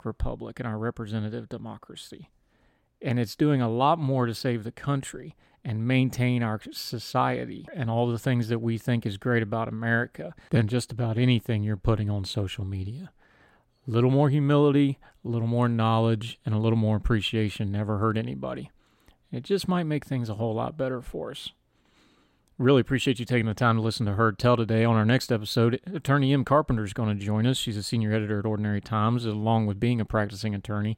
republic and our representative democracy. And it's doing a lot more to save the country and maintain our society and all the things that we think is great about America than just about anything you're putting on social media. A little more humility, a little more knowledge, and a little more appreciation never hurt anybody. It just might make things a whole lot better for us. Really appreciate you taking the time to listen to her tell today on our next episode. Attorney M. Carpenter is going to join us. She's a senior editor at Ordinary Times, along with being a practicing attorney.